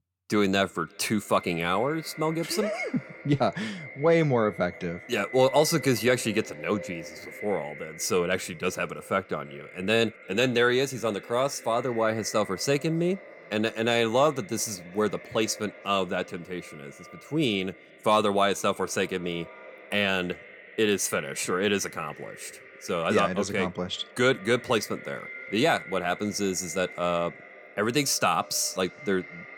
Doing that for two fucking hours, Mel Gibson. yeah, way more effective. Yeah, well, also because you actually get to know Jesus before all that, so it actually does have an effect on you. And then, and then there he is. He's on the cross. Father, why has self forsaken me? And and I love that this is where the placement of that temptation is It's between Father, why has self forsaken me? And it is finished, or it is accomplished. So I yeah, thought, it okay, is accomplished. good, good placement there. But yeah, what happens is is that. uh Everything stops. Like there,